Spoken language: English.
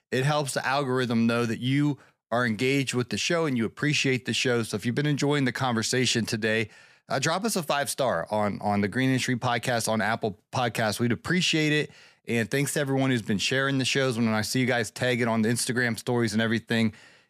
it helps the algorithm know that you are engaged with the show and you appreciate the show. So if you've been enjoying the conversation today, uh, drop us a five star on on the Green Industry Podcast on Apple Podcast. We'd appreciate it. And thanks to everyone who's been sharing the shows. When I see you guys tag it on the Instagram stories and everything,